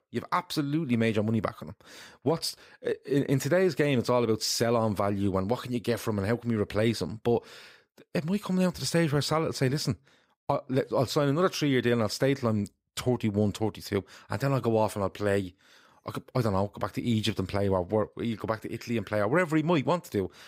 You've absolutely made your money back on him. What's in, in today's game it's all about sell on value and what can you get from him and how can we replace them? But it might come down to the stage where Salah will say, "Listen, I'll, let, I'll sign another three year deal and I'll stay till I'm 31, 32, and then I'll go off and I'll play. I'll, I don't know, go back to Egypt and play, or go back to Italy and play, or wherever he might want to do.